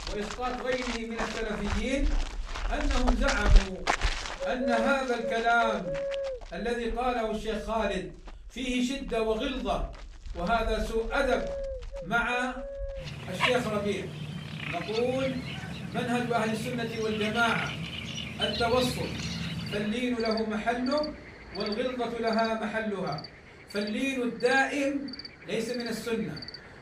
واسقاط غيره من السلفيين انهم زعموا ان هذا الكلام الذي قاله الشيخ خالد فيه شده وغلظه وهذا سوء ادب مع الشيخ ربيع نقول منهج اهل السنه والجماعه التوسط فاللين له محله والغلظه لها محلها فاللين الدائم ليس من السنه